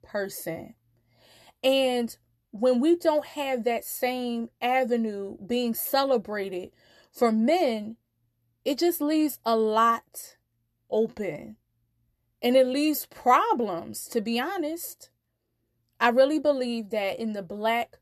person. And when we don't have that same avenue being celebrated for men, it just leaves a lot open and it leaves problems, to be honest. I really believe that in the black